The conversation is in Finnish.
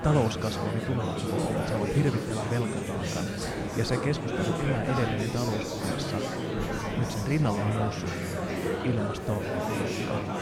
talouskasvua, niin tulevat sukupolvet saavat hirvittävän velkataakan. Ja se keskustelu elää edelleen talouspuheessa. Nyt sen rinnalle on noussut ilmastovelka.